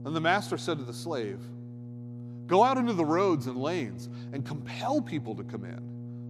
And the master said to the slave, Go out into the roads and lanes and compel people to come in